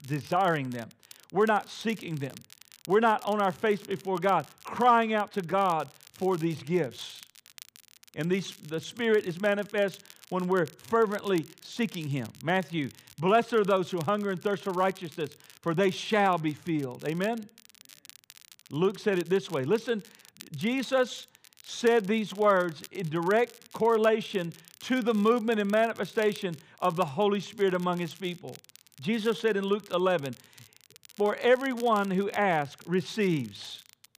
desiring them. We're not seeking them. We're not on our face before God, crying out to God for these gifts. And these, the Spirit is manifest when we're fervently seeking Him. Matthew, blessed are those who hunger and thirst for righteousness, for they shall be filled. Amen? Amen? Luke said it this way listen, Jesus said these words in direct correlation to the movement and manifestation of the Holy Spirit among His people. Jesus said in Luke 11, For everyone who asks receives,